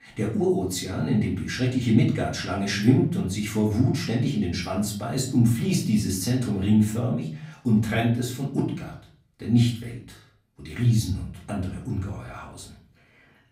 Der Urozean, in dem die schreckliche Midgard-Schlange schwimmt und sich vor Wut ständig in den Schwanz beißt, umfließt dieses Zentrum ringförmig und trennt es von Utgard, der Nichtwelt, wo die Riesen und andere Ungeheuer hausen.